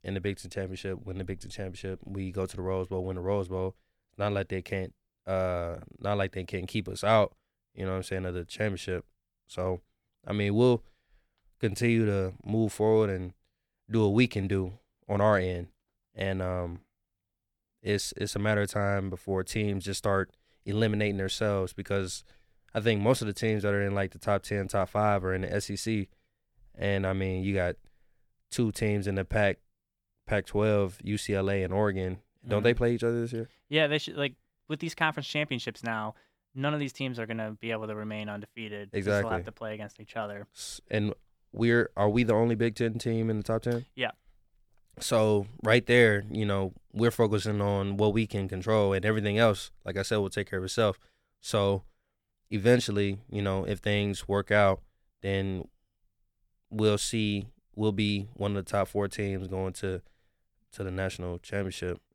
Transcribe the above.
in the Big Ten Championship, win the Big Ten championship, we go to the Rose Bowl, win the Rose Bowl. Not like they can't uh not like they can't keep us out, you know what I'm saying, of the championship. So, I mean, we'll continue to move forward and do what we can do on our end. And um it's it's a matter of time before teams just start eliminating themselves because I think most of the teams that are in like the top ten, top five, are in the SEC, and I mean you got two teams in the Pac Pac twelve, UCLA and Oregon. Don't mm-hmm. they play each other this year? Yeah, they should. Like with these conference championships now, none of these teams are gonna be able to remain undefeated. Exactly, we still have to play against each other. And we're are we the only Big Ten team in the top ten? Yeah. So right there, you know, we're focusing on what we can control, and everything else, like I said, will take care of itself. So. Eventually, you know, if things work out, then we'll see we'll be one of the top four teams going to to the national championship